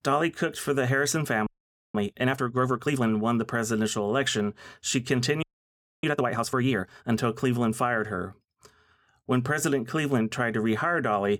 Dolly cooked for the Harrison family, and after Grover Cleveland won the presidential election, she continued at the White House for a year until Cleveland fired her. When President Cleveland tried to rehire Dolly,